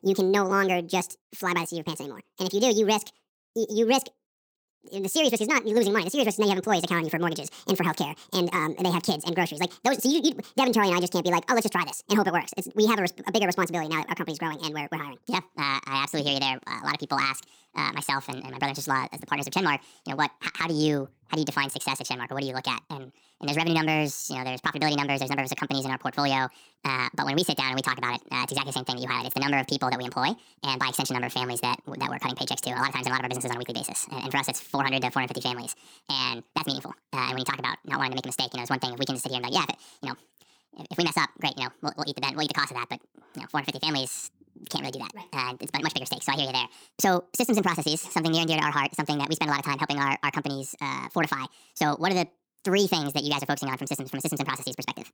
you can no longer just fly by the seat of your pants anymore. And if you do, you risk, you, you risk. The serious risk is not losing money. The serious risk is now you have employees that count on you for mortgages and for health care, and um, they have kids and groceries. Like those, so you, you, Dev and Charlie and I just can't be like, oh, let's just try this and hope it works. It's we have a, res- a bigger responsibility now that our company is growing and we're we're hiring. Yeah, uh, I absolutely hear you there. Uh, a lot of people ask uh, myself and, and my brother-in-law as the partners of Chenmark, you know, what how, how do you how do you define success at Chenmark, or what do you look at and and there's revenue numbers you know there's profitability numbers there's numbers number of companies in our portfolio uh, but when we sit down and we talk about it uh, it's exactly the same thing that you highlight it's the number of people that we employ and by extension number of families that that we're cutting paychecks to a lot of times in a lot of our businesses on a weekly basis and, and for us it's 400 to 450 families and that's meaningful uh, and when you talk about not wanting to make a mistake you know it's one thing if we can just sit here and be like yeah if it, you know if we mess up, great. You know, we'll we'll eat the ben. We'll eat the cost of that. But you know, four hundred fifty families can't really do that. Right. And uh, it's but much bigger stakes. So I hear you there. So systems and processes, yeah. something near and dear to our heart. Something that we spend a lot of time helping our our companies uh, fortify. So what are the three things that you guys are focusing on from systems from a systems and processes perspective?